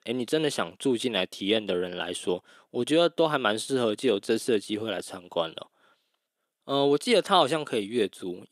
诶、欸、你真的想住进来体验的人来说，我觉得都还蛮适合，就有这次的机会来参观了。嗯，我记得他好像可以月租，